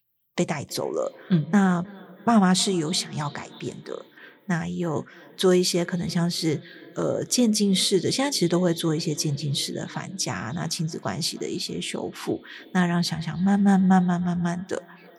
被带走了，嗯，那。爸妈是有想要改变的，那也有做一些可能像是呃渐进式的，现在其实都会做一些渐进式的返家，那亲子关系的一些修复，那让想想慢慢慢慢慢慢的